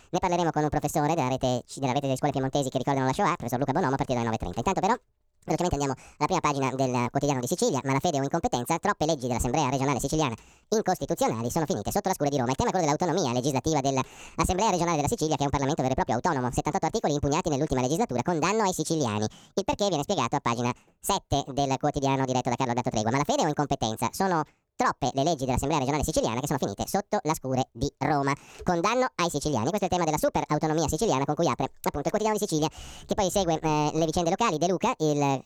Ne parleremo con un professore della rete, della rete delle scuole piemontesi che ricordano la Shoah, Professor Luca Bonomo, a partire dalle 9.30. Intanto però velocemente andiamo alla prima pagina del quotidiano di Sicilia, ma la fede o incompetenza, troppe leggi dell'Assemblea regionale siciliana incostituzionali sono finite sotto la scura di Roma. Il tema è quello dell'autonomia legislativa dell'Assemblea regionale della Sicilia che è un Parlamento vero e proprio autonomo. 78 articoli impugnati nell'ultima legislatura con danno ai siciliani. Il perché viene spiegato a pagina 7 del quotidiano diretto da Carlo Alberto Tregua. Ma la fede o incompetenza sono... Troppe le leggi dell'Assemblea regionale siciliana che sono finite sotto la scure di Roma, con danno ai siciliani. Questo è il tema della super autonomia siciliana con cui apre appunto il quotidiano di Sicilia, che poi segue eh, le vicende locali. De Luca, il